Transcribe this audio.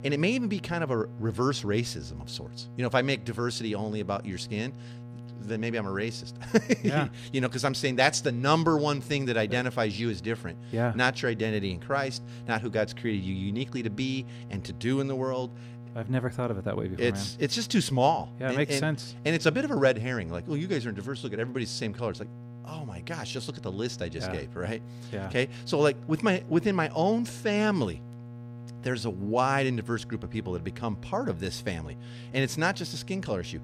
and it may even be kind of a reverse racism of sorts. You know, if I make diversity only about your skin, then maybe I'm a racist. Yeah. you know, because I'm saying that's the number one thing that identifies you as different. Yeah. Not your identity in Christ, not who God's created you uniquely to be and to do in the world. I've never thought of it that way before. It's man. it's just too small. Yeah, it and, makes and, sense. And it's a bit of a red herring. Like, oh, well, you guys are diverse. Look at everybody's the same color. It's like. Oh my gosh! Just look at the list I just yeah. gave. Right? Yeah. Okay. So, like, with my within my own family, there's a wide and diverse group of people that have become part of this family, and it's not just a skin color issue.